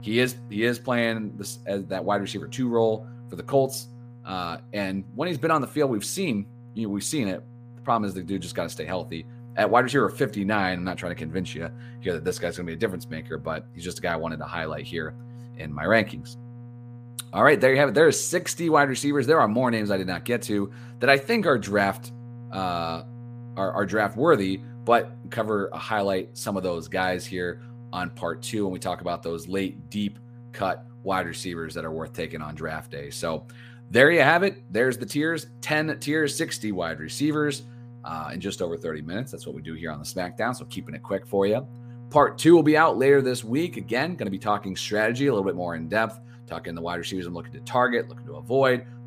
he is he is playing this as that wide receiver two role for the Colts. Uh, and when he's been on the field, we've seen you know, we've seen it. The problem is the dude just got to stay healthy at wide receiver 59. I'm not trying to convince you here that this guy's gonna be a difference maker, but he's just a guy I wanted to highlight here in my rankings. All right, there you have it. There are 60 wide receivers. There are more names I did not get to that I think are draft uh are, are draft worthy, but cover a uh, highlight some of those guys here on part two when we talk about those late deep cut wide receivers that are worth taking on draft day. So there you have it. There's the tiers, 10 tiers, 60 wide receivers uh in just over 30 minutes. That's what we do here on the SmackDown. So keeping it quick for you. Part two will be out later this week. Again, going to be talking strategy a little bit more in depth. Tuck in the wide receivers, I'm looking to target, looking to avoid